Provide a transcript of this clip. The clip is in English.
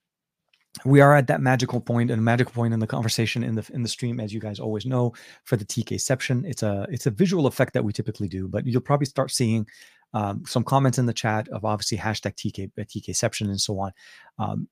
We are at that magical point, and magical point in the conversation in the in the stream, as you guys always know, for the TKception. It's a it's a visual effect that we typically do, but you'll probably start seeing um, some comments in the chat of obviously hashtag tk tkception and so on,